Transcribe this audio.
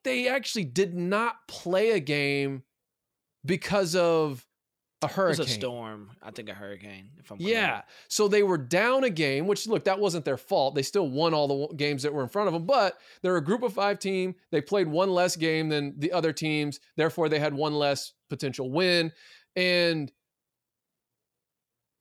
they actually did not play a game because of a hurricane, it was a storm. I think a hurricane. If I'm yeah, wondering. so they were down a game. Which look, that wasn't their fault. They still won all the games that were in front of them. But they're a group of five team. They played one less game than the other teams. Therefore, they had one less potential win. And